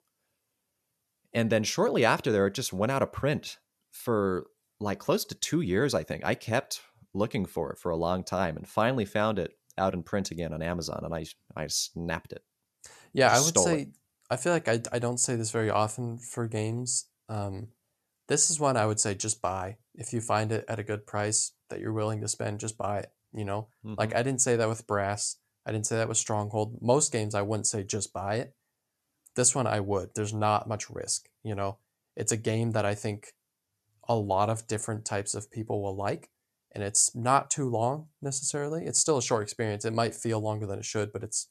And then shortly after there, it just went out of print for like close to two years, I think. I kept looking for it for a long time and finally found it out in print again on Amazon. And I, I snapped it. Yeah, just I would say, it. I feel like I, I don't say this very often for games. Um, this is one I would say just buy. If you find it at a good price that you're willing to spend, just buy it. You know, mm-hmm. like I didn't say that with Brass. I didn't say that with Stronghold. Most games, I wouldn't say just buy it. This one, I would. There's not much risk. You know, it's a game that I think a lot of different types of people will like, and it's not too long necessarily. It's still a short experience. It might feel longer than it should, but it's